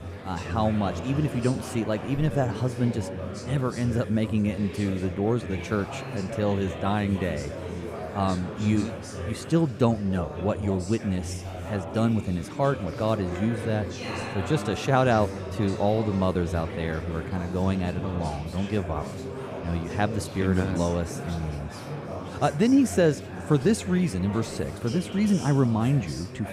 uh, how much, even if you don't see. Like, even if that husband just never ends up making it into the doors of the church until his dying day, um, mm-hmm. you you still don't know what your witness has done within his heart and what God has used that. So, just a shout out to all the mothers out there who are kind of going at it alone. Don't give up. You know, you have the spirit Amen. of Lois and Eunice. Uh, then he says, for this reason, in verse 6, for this reason I remind you to